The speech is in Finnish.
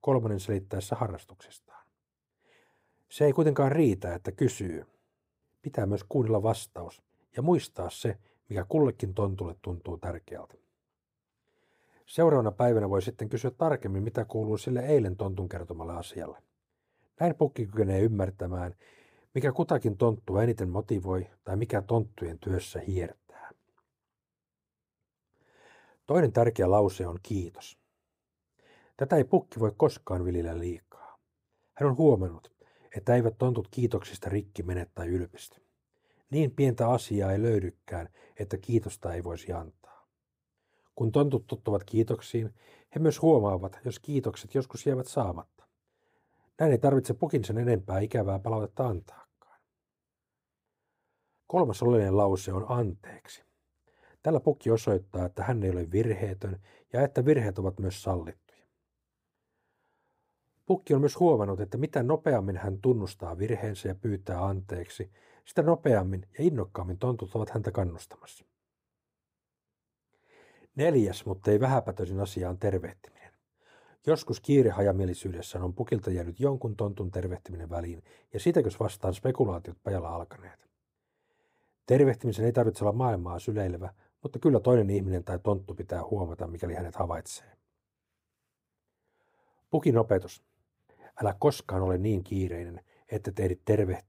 kolmannen selittäessä harrastuksestaan. Se ei kuitenkaan riitä, että kysyy. Pitää myös kuunnella vastaus ja muistaa se, mikä kullekin tontulle tuntuu tärkeältä. Seuraavana päivänä voi sitten kysyä tarkemmin, mitä kuuluu sille eilen tontun kertomalle asialle. Näin pukki kykenee ymmärtämään, mikä kutakin tonttua eniten motivoi tai mikä tonttujen työssä hiertää. Toinen tärkeä lause on kiitos. Tätä ei pukki voi koskaan vilillä liikaa. Hän on huomannut, että eivät tontut kiitoksista rikki menettä ylpistä. Niin pientä asiaa ei löydykään, että kiitosta ei voisi antaa. Kun tontut tuttuvat kiitoksiin, he myös huomaavat, jos kiitokset joskus jäävät saamatta. Näin ei tarvitse pukin sen enempää ikävää palautetta antaakaan. Kolmas oleellinen lause on anteeksi. Tällä pukki osoittaa, että hän ei ole virheetön ja että virheet ovat myös sallittuja. Pukki on myös huomannut, että mitä nopeammin hän tunnustaa virheensä ja pyytää anteeksi, sitä nopeammin ja innokkaammin tontut ovat häntä kannustamassa. Neljäs, mutta ei vähäpätöisin asia on tervehtiminen. Joskus kiirehajamielisyydessä on pukilta jäänyt jonkun tontun tervehtiminen väliin, ja sitäkös vastaan spekulaatiot pajalla alkaneet. Tervehtimisen ei tarvitse olla maailmaa syleilevä, mutta kyllä toinen ihminen tai tonttu pitää huomata, mikäli hänet havaitsee. Pukin opetus. Älä koskaan ole niin kiireinen, että teidät